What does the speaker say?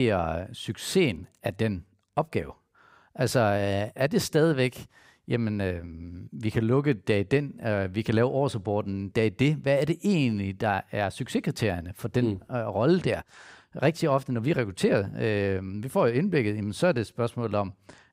succesen af den opgave. Altså, øh, er det stadigvæk Jamen, øh, vi kan lukke dag den, øh, vi kan lave årssupporten dag det. Hvad er det egentlig, der er succeskriterierne for mm. den øh, rolle der? Rigtig ofte, når vi rekrutterer, øh, vi får jo indblikket, jamen så er det et spørgsmål om,